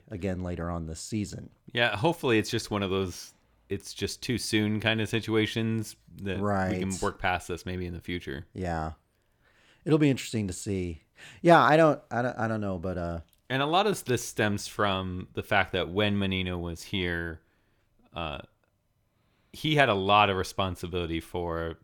again later on this season. Yeah, hopefully, it's just one of those it's just too soon kind of situations that right. we can work past this maybe in the future yeah it'll be interesting to see yeah I don't, I don't i don't know but uh and a lot of this stems from the fact that when menino was here uh he had a lot of responsibility for